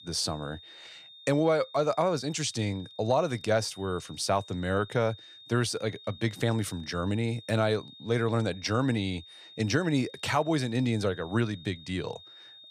this summer and what I thought was interesting a lot of the guests were from South America there's like a big family from Germany and I later learned that Germany in Germany cowboys and indians are like a really big deal